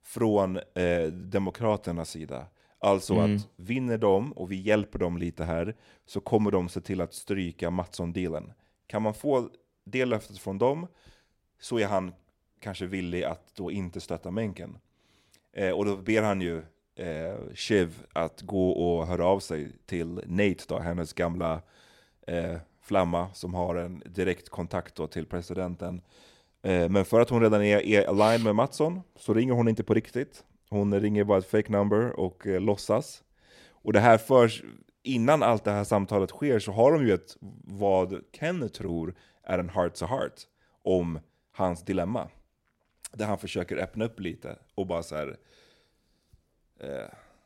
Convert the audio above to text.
från eh, demokraternas sida. Alltså mm. att vinner de och vi hjälper dem lite här så kommer de se till att stryka matsson delen. Kan man få det löftet från dem så är han kanske villig att då inte stötta Menken. Eh, och då ber han ju, Chiv eh, att gå och höra av sig till Nate, då, hennes gamla eh, flamma som har en direktkontakt till presidenten. Eh, men för att hon redan är, är aligned med Matsson så ringer hon inte på riktigt. Hon ringer bara ett fake number och eh, låtsas. Och det här för Innan allt det här samtalet sker så har de ju ett vad Ken tror är en heart to heart om hans dilemma. Där han försöker öppna upp lite och bara så här